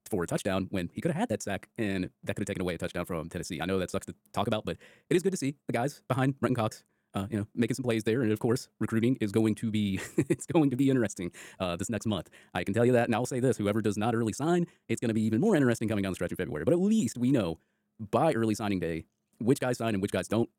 for a touchdown when he could have had that sack and that could have taken away a touchdown from tennessee. i know that sucks to talk about, but it is good to see the guys behind brenton cox, uh, you know, making some plays there. and of course, recruiting is going to be, it's going to be interesting uh, this next month i can tell you that and i'll say this whoever does not early sign it's going to be even more interesting coming down the stretch in february but at least we know by early signing day which guys sign and which guys don't